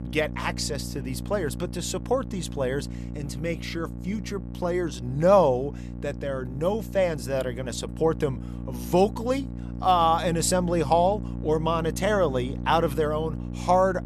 get access to these players, but to support these players and to make sure future players know that there are no fans that are gonna support them vocally uh, in Assembly Hall or monetarily out of their own hard